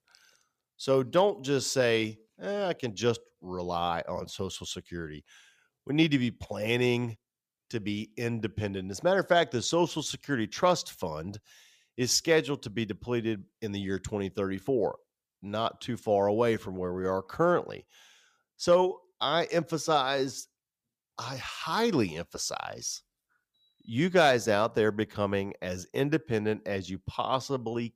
So, don't just say, eh, I can just rely on Social Security. We need to be planning to be independent. As a matter of fact, the Social Security Trust Fund is scheduled to be depleted in the year 2034, not too far away from where we are currently. So, I emphasize, I highly emphasize you guys out there becoming as independent as you possibly